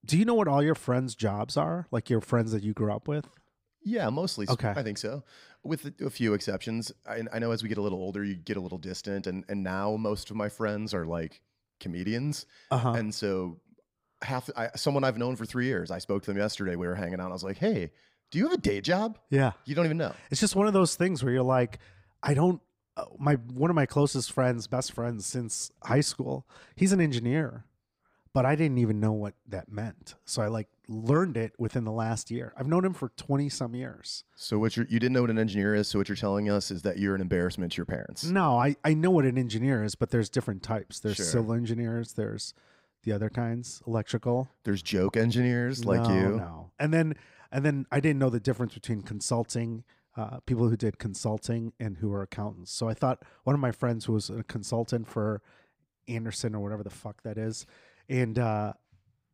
do you know what all your friends' jobs are like your friends that you grew up with yeah mostly okay i think so with a few exceptions i, I know as we get a little older you get a little distant and, and now most of my friends are like comedians uh-huh. and so half, I, someone i've known for three years i spoke to them yesterday we were hanging out i was like hey do you have a day job yeah you don't even know it's just one of those things where you're like i don't My one of my closest friends best friends since high school he's an engineer but I didn't even know what that meant, so I like learned it within the last year. I've known him for twenty some years. So what you're, you didn't know what an engineer is. So what you're telling us is that you're an embarrassment to your parents. No, I I know what an engineer is, but there's different types. There's sure. civil engineers. There's the other kinds, electrical. There's joke engineers like no, you. No, and then and then I didn't know the difference between consulting uh, people who did consulting and who are accountants. So I thought one of my friends who was a consultant for Anderson or whatever the fuck that is. And uh,